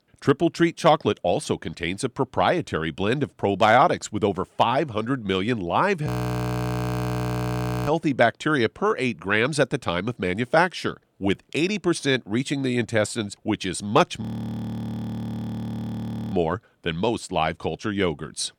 Triple Treat Chocolate also contains a proprietary blend of probiotics with over 500 million live healthy bacteria per 8 grams at the time of manufacture, with 80% reaching the intestines, which is much more. Than most live culture yogurts.